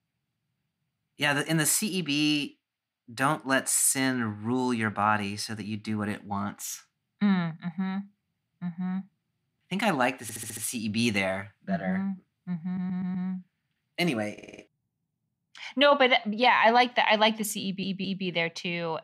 Yeah. The, in the CEB, don't let sin rule your body so that you do what it wants. Mm-hmm. Mm-hmm. I think I like the CEB there better. Mm-hmm. Anyway no, but yeah, i like the I like the c e b there too